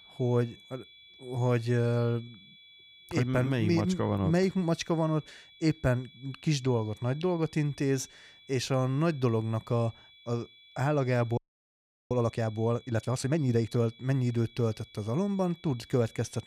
hogy hogy ö, hogy éppen m- melyik, macska van ott? M- melyik macska van ott, éppen kis dolgot, nagy dolgot intéz, és a nagy dolognak az a állagából, alakjából, illetve az, hogy mennyi, ideig tölt, mennyi időt töltött az alomban, tud